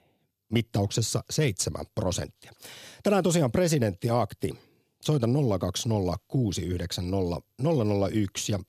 mittauksessa 7 prosenttia. Tänään tosiaan presidenttiakti. Soitan 02069001 ja